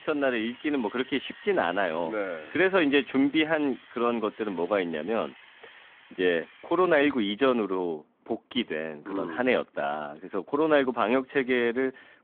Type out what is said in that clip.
읽기는 뭐 그렇게 쉽진 않아요. 그래서 이제 준비한 그런 것들은 뭐가 있냐면 이제 코로나19 이전으로 복귀된 그런 음. 한 해였다. 그래서 코로나19 방역 체계를